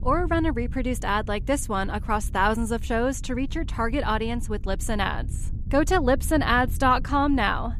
or run a reproduced ad like this one across thousands of shows to reach your target audience with Lips and Ads. Go to lipsandads.com now.